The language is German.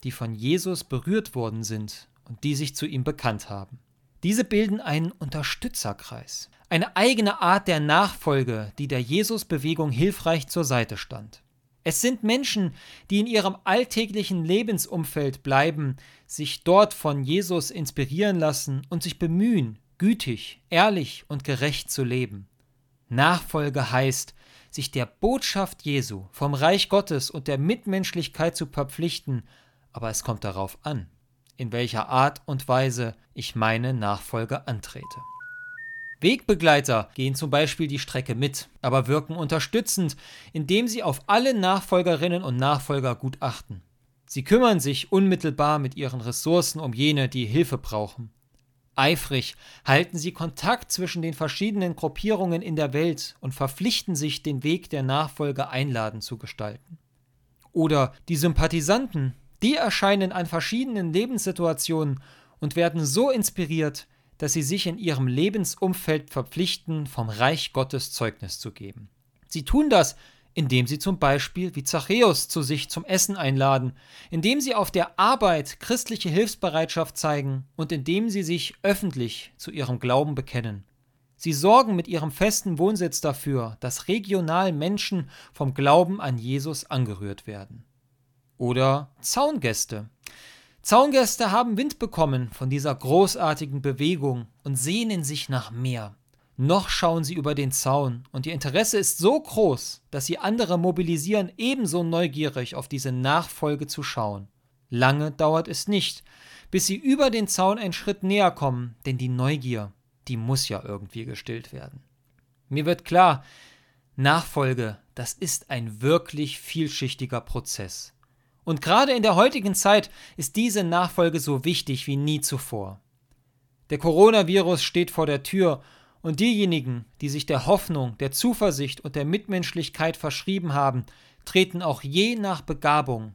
die von Jesus berührt worden sind und die sich zu ihm bekannt haben. Diese bilden einen Unterstützerkreis, eine eigene Art der Nachfolge, die der Jesusbewegung hilfreich zur Seite stand. Es sind Menschen, die in ihrem alltäglichen Lebensumfeld bleiben, sich dort von Jesus inspirieren lassen und sich bemühen, gütig, ehrlich und gerecht zu leben. Nachfolge heißt, sich der Botschaft Jesu vom Reich Gottes und der Mitmenschlichkeit zu verpflichten, aber es kommt darauf an, in welcher Art und Weise ich meine Nachfolge antrete. Wegbegleiter gehen zum Beispiel die Strecke mit, aber wirken unterstützend, indem sie auf alle Nachfolgerinnen und Nachfolger gut achten. Sie kümmern sich unmittelbar mit ihren Ressourcen um jene, die Hilfe brauchen. Eifrig halten sie Kontakt zwischen den verschiedenen Gruppierungen in der Welt und verpflichten sich, den Weg der Nachfolge einladen zu gestalten. Oder die Sympathisanten, die erscheinen an verschiedenen Lebenssituationen und werden so inspiriert, dass sie sich in ihrem Lebensumfeld verpflichten, vom Reich Gottes Zeugnis zu geben. Sie tun das, indem sie zum Beispiel wie Zachäus zu sich zum Essen einladen, indem sie auf der Arbeit christliche Hilfsbereitschaft zeigen und indem sie sich öffentlich zu ihrem Glauben bekennen. Sie sorgen mit ihrem festen Wohnsitz dafür, dass regional Menschen vom Glauben an Jesus angerührt werden. Oder Zaungäste. Zaungäste haben Wind bekommen von dieser großartigen Bewegung und sehnen sich nach mehr noch schauen sie über den Zaun und ihr Interesse ist so groß, dass sie andere mobilisieren, ebenso neugierig auf diese Nachfolge zu schauen. Lange dauert es nicht, bis sie über den Zaun einen Schritt näher kommen, denn die Neugier, die muss ja irgendwie gestillt werden. Mir wird klar, Nachfolge, das ist ein wirklich vielschichtiger Prozess. Und gerade in der heutigen Zeit ist diese Nachfolge so wichtig wie nie zuvor. Der Coronavirus steht vor der Tür. Und diejenigen, die sich der Hoffnung, der Zuversicht und der Mitmenschlichkeit verschrieben haben, treten auch je nach Begabung